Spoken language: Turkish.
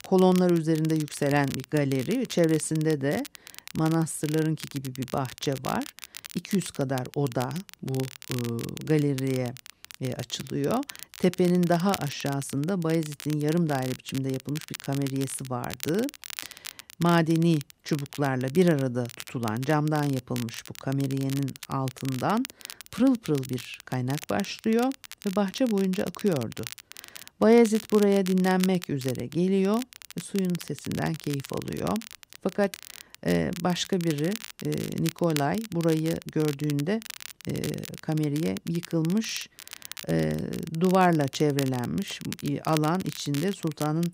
Kolonlar üzerinde yükselen bir galeri, çevresinde de manastırlarınki gibi bir bahçe var. 200 kadar oda bu galeriye açılıyor. Tepe'nin daha aşağısında Bayezid'in yarım daire biçimde yapılmış bir kameriyesi vardı. Madeni çubuklarla bir arada tutulan camdan yapılmış bu kameriyenin altından pırıl pırıl bir kaynak başlıyor ve bahçe boyunca akıyordu. Bayezid buraya dinlenmek üzere geliyor suyun sesinden keyif alıyor. Fakat başka biri Nikolay burayı gördüğünde kameriye yıkılmış duvarla çevrelenmiş alan içinde Sultanın